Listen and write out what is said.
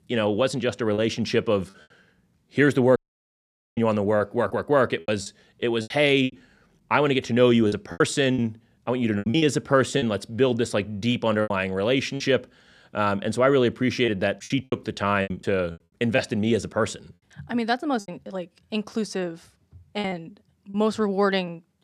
you know, it wasn't just a relationship of here's the work, train you on the work, work, work, work. It was, it was, hey, I want to get to know you as a person. I want you to know me as a person. Let's build this like deep underlying relationship, um, and so I really appreciated that she took the time to invest in me as a person. I mean, that's the most in, like inclusive and most rewarding